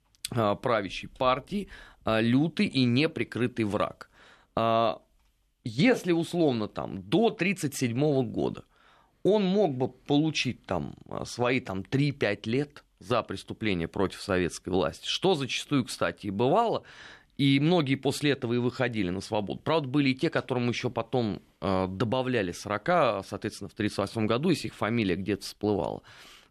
правящей партии, лютый и неприкрытый враг. Если условно там, до 1937 года он мог бы получить там, свои там, 3-5 лет за преступление против советской власти, что зачастую, кстати, и бывало, и многие после этого и выходили на свободу. Правда, были и те, которым еще потом добавляли 40, соответственно, в 1938 году, если их фамилия где-то всплывала.